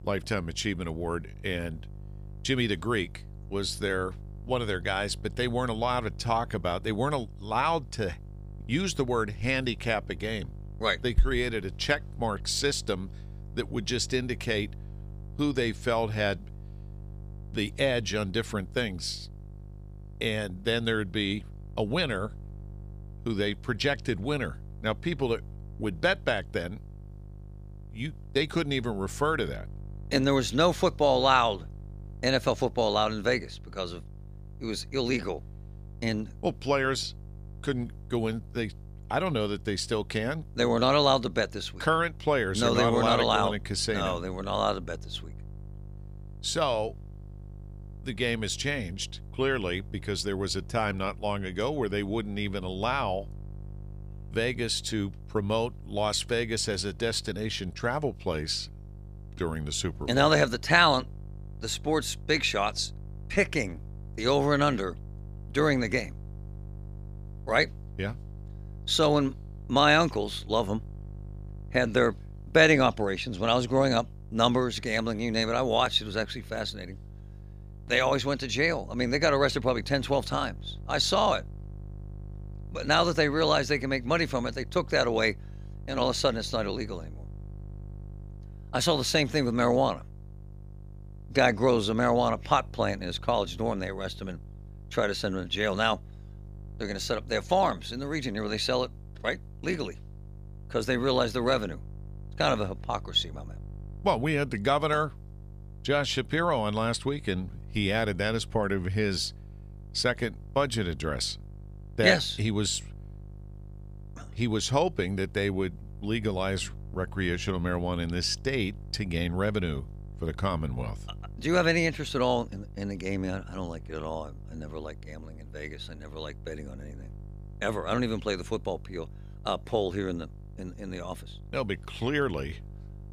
Lifetime Achievement Award. And Jimmy the Greek was there one of their guys, but they weren't allowed to talk about, they weren't allowed to use the word handicap a game. Right. They created a check mark system that would just indicate who they felt had the edge on different things. And then there'd be a winner who they projected winner. Now people that would bet back then you they couldn't even refer to that. And there was no football allowed NFL football allowed in Vegas because of it was illegal, and well, players couldn't go in. They, I don't know that they still can. They were not allowed to bet this week. Current players, no, are they not were allowed not to allowed go in a casino. No, they were not allowed to bet this week. So, the game has changed clearly because there was a time not long ago where they wouldn't even allow Vegas to promote Las Vegas as a destination travel place during the Super. Bowl. And now they have the talent, the sports big shots, picking over and under during the game right yeah so when my uncles love them had their betting operations when i was growing up numbers gambling you name it i watched it was actually fascinating they always went to jail i mean they got arrested probably 10 12 times i saw it but now that they realize they can make money from it they took that away and all of a sudden it's not illegal anymore i saw the same thing with marijuana Guy grows a marijuana pot plant in his college dorm. They arrest him and try to send him to jail. Now they're going to set up their farms in the region here where they sell it, right, legally because they realize the revenue. It's kind of a hypocrisy, my man. Well, we had the governor, Josh Shapiro, on last week, and he added that as part of his second budget address. That yes. He was he was hoping that they would legalize recreational marijuana in this state to gain revenue for the Commonwealth. Do you have any interest at all in, in the gaming? I don't like it at all. I, I never like gambling in Vegas. I never like betting on anything. Ever. I don't even play the football peel uh, poll here in the in in the office. No, yeah, but clearly